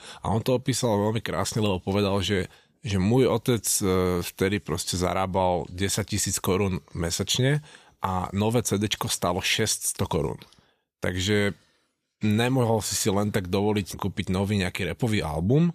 A on to opísal veľmi krásne, lebo povedal, že že môj otec vtedy proste zarábal 10 tisíc korún mesačne a nové CDčko stalo 600 korún. Takže nemohol si si len tak dovoliť kúpiť nový nejaký repový album